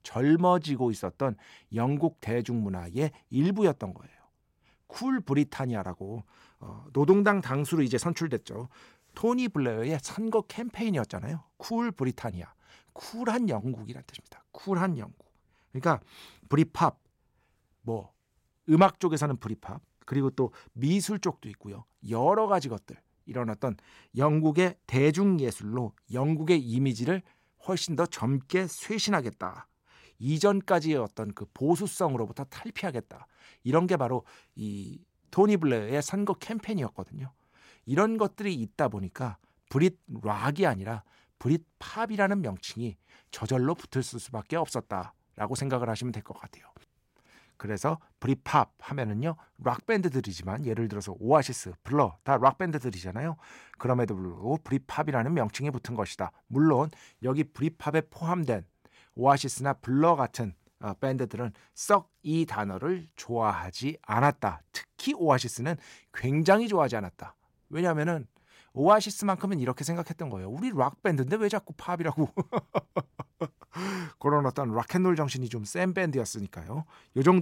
젊어지고 있었던 영국 대중문화의 일부였던 거예요. 쿨 브리타니아라고 어 노동당 당수로 이제 선출됐죠. 토니 블레어의 선거 캠페인이었잖아요. 쿨 브리타니아. 쿨한 영국이란 뜻입니다. 쿨한 영국. 그러니까 브리팝뭐 음악 쪽에서는 브리팝 그리고 또 미술 쪽도 있고요. 여러 가지 것들. 일어났던 영국의 대중 예술로 영국의 이미지를 훨씬 더 젊게 쇄신하겠다. 이 전까지의 어떤 그 보수성으로부터 탈피하겠다. 이런 게 바로 이 토니블레의 선거 캠페인이었거든요. 이런 것들이 있다 보니까 브릿 락이 아니라 브릿 팝이라는 명칭이 저절로 붙을 수 밖에 없었다. 라고 생각을 하시면 될것 같아요. 그래서 브릿 팝 하면은요, 락밴드들이지만 예를 들어서 오아시스, 블러 다 락밴드들이잖아요. 그럼에도 불구하고 브릿 팝이라는 명칭이 붙은 것이다. 물론 여기 브릿 팝에 포함된 오아시스나 블러 같은 밴드들은 썩이 단어를 좋아하지 않았다. 특히 오아시스는 굉장히 좋아하지 않았다. 왜냐하면 오아시스만큼은 이렇게 생각했던 거예요. 우리 락 밴드인데 왜 자꾸 팝이라고? 그런 어떤 락앤롤 정신이 좀센 밴드였으니까요. 이